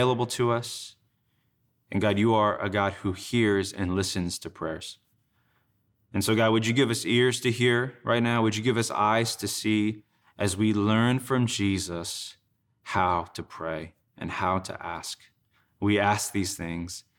to us. And God, you are a God who hears and listens to prayers. And so, God, would you give us ears to hear right now? Would you give us eyes to see as we learn from Jesus how to pray and how to ask? We ask these things